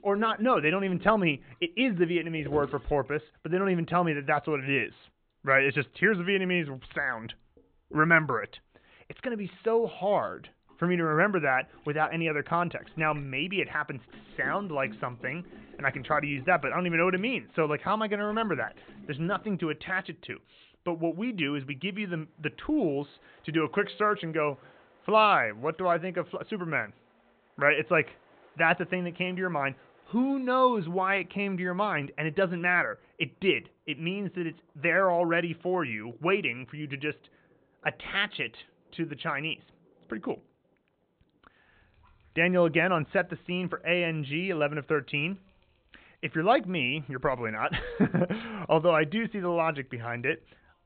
Or, not, no, they don't even tell me it is the Vietnamese word for porpoise, but they don't even tell me that that's what it is, right? It's just, here's the Vietnamese sound. Remember it. It's gonna be so hard for me to remember that without any other context. Now, maybe it happens to sound like something, and I can try to use that, but I don't even know what it means. So, like, how am I gonna remember that? There's nothing to attach it to. But what we do is we give you the, the tools to do a quick search and go, Fly, what do I think of fl- Superman? Right? It's like, that's a thing that came to your mind. Who knows why it came to your mind? And it doesn't matter. It did. It means that it's there already for you, waiting for you to just attach it to the Chinese. It's pretty cool. Daniel, again on set the scene for ANG 11 of 13. If you're like me, you're probably not, although I do see the logic behind it.